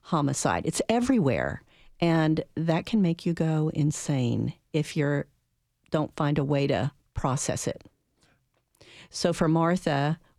homicide. It's everywhere. And that can make you go insane if you don't find a way to process it. So for Martha,